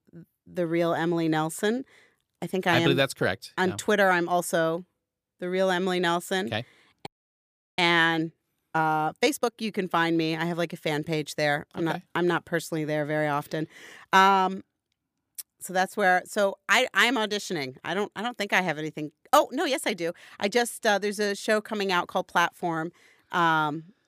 The real Emily Nelson. I think I, I believe am that's correct. On yeah. Twitter, I'm also the real Emily Nelson. Okay. And uh, Facebook, you can find me. I have like a fan page there. I'm okay. not I'm not personally there very often. Um, so that's where. So I I'm auditioning. I don't I don't think I have anything. Oh no, yes I do. I just uh, there's a show coming out called Platform. Um,